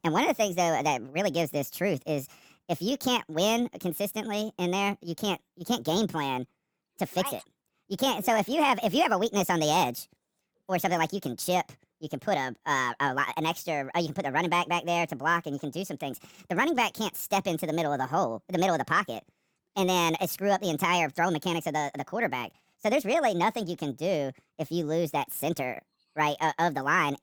and one of the things though that really gives this truth is if you can't win consistently in there, you can't you can't game plan to fix right. it. you can't so if you have if you have a weakness on the edge, or something like you can chip, you can put a uh, a lot, an extra. Uh, you can put the running back back there to block, and you can do some things. The running back can't step into the middle of the hole, the middle of the pocket, and then screw up the entire throwing mechanics of the the quarterback. So there's really nothing you can do if you lose that center, right, uh, of the line